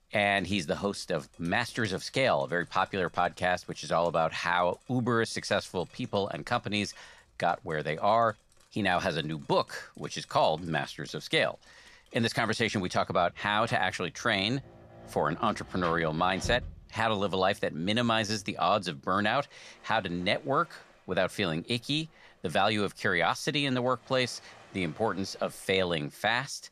and he's the host of Masters of Scale, a very popular podcast which is all about how uber successful people and companies got where they are. He now has a new book which is called Masters of Scale. In this conversation we talk about how to actually train for an entrepreneurial mindset. How to live a life that minimizes the odds of burnout, how to network without feeling icky, the value of curiosity in the workplace, the importance of failing fast,